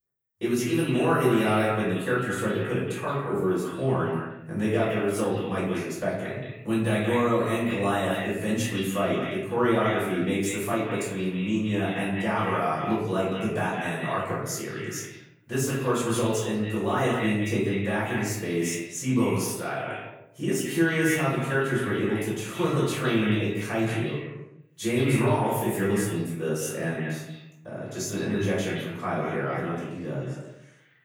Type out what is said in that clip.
It was even more idiotic when the characters tried to put a tarp over his horn and they got the result Mike was expecting. When Daigoro and Goliath eventually fight, the choreography makes the fight between Minya and Gabara look like the Batman Arkham series. This, of course, results in Goliath being taken back into space, Sebo's style. He is curious how the characters were able to toilet train a kaiju. James Rolfe, if you're listening to this, and. Uh, just an interjection from Kyle here. I don't think he does.